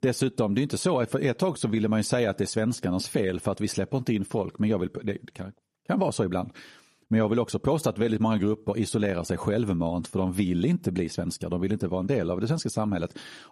Dessutom, det är inte så, för ett tag så ville man ju säga att det är svenskarnas fel för att vi släpper inte in folk, men jag vill, det kan, kan vara så ibland. Men jag vill också påstå att väldigt många grupper isolerar sig självmant för de vill inte bli svenskar, de vill inte vara en del av det svenska samhället.